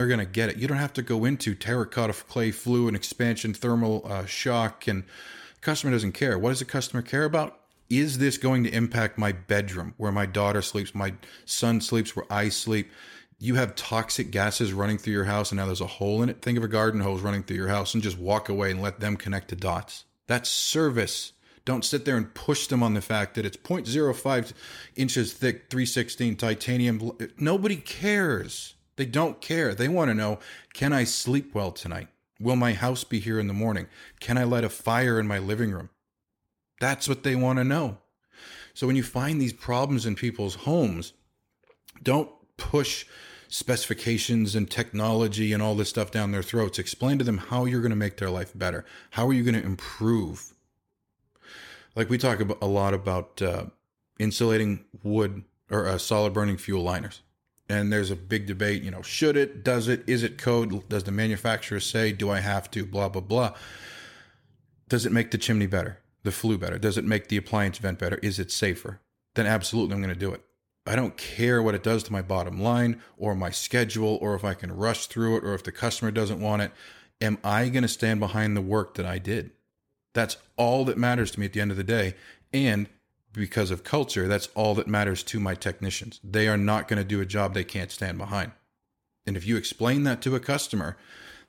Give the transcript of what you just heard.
going to get it you don't have to go into terracotta clay flu and expansion thermal uh, shock and the customer doesn't care what does the customer care about is this going to impact my bedroom where my daughter sleeps my son sleeps where i sleep you have toxic gases running through your house and now there's a hole in it. think of a garden hose running through your house and just walk away and let them connect to the dots. that's service. don't sit there and push them on the fact that it's 0.05 inches thick, 316 titanium. nobody cares. they don't care. they want to know, can i sleep well tonight? will my house be here in the morning? can i light a fire in my living room? that's what they want to know. so when you find these problems in people's homes, don't push specifications and technology and all this stuff down their throats explain to them how you're going to make their life better how are you going to improve like we talk about, a lot about uh, insulating wood or uh, solid burning fuel liners and there's a big debate you know should it does it is it code does the manufacturer say do i have to blah blah blah does it make the chimney better the flue better does it make the appliance vent better is it safer then absolutely i'm going to do it I don't care what it does to my bottom line or my schedule or if I can rush through it or if the customer doesn't want it. Am I going to stand behind the work that I did? That's all that matters to me at the end of the day. And because of culture, that's all that matters to my technicians. They are not going to do a job they can't stand behind. And if you explain that to a customer,